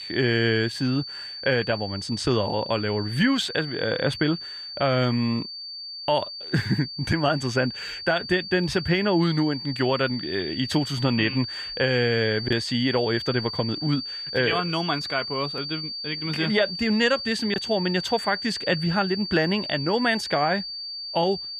uh, uh, der hvor man sådan sidder og, og laver reviews af, af spil. Um, og oh, det er meget interessant. Der, den, den ser pænere ud nu, end den gjorde den, øh, i 2019, mm. øh, vil jeg sige, et år efter det var kommet ud. Det, det var No Man's Sky på os, er, er det ikke det, man siger? Ja, det er jo netop det, som jeg tror, men jeg tror faktisk, at vi har lidt en blanding af No Man's Sky og